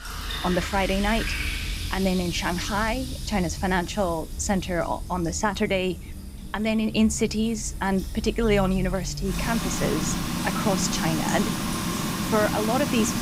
on the Friday night, and then in Shanghai, China's financial center, on the Saturday, and then in in cities and particularly on university campuses across China. And for a lot of these